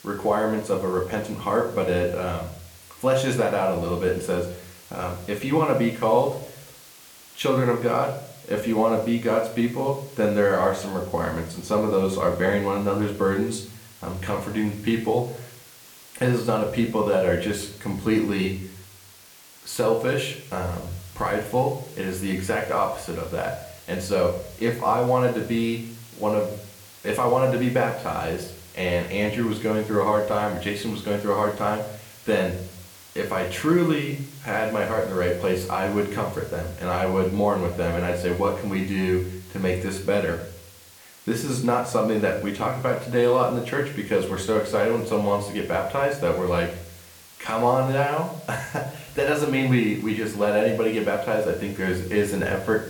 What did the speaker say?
requirements of a repentant heart, but it um, fleshes that out a little bit and says, um, if you want to be called children of God, if you want to be God's people, then there are some requirements. And some of those are bearing one another's burdens, um, comforting people. This is not a people that are just completely selfish, um, prideful. It is the exact opposite of that. And so if I wanted to be one of, if I wanted to be baptized, and Andrew was going through a hard time or Jason was going through a hard time, then if I truly had my heart in the right place, I would comfort them and I would mourn with them and I'd say what can we do to make this better. This is not something that we talk about today a lot in the church because we're so excited when someone wants to get baptized that we're like come on down. that doesn't mean we we just let anybody get baptized. I think there's is an effort